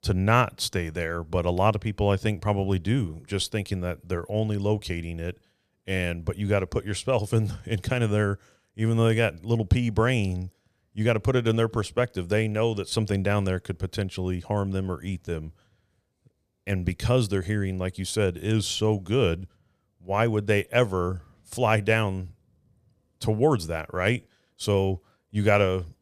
to not stay there but a lot of people i think probably do just thinking that they're only locating it and but you got to put yourself in in kind of their even though they got little pea brain you gotta put it in their perspective they know that something down there could potentially harm them or eat them and because their hearing like you said is so good why would they ever fly down towards that right so you gotta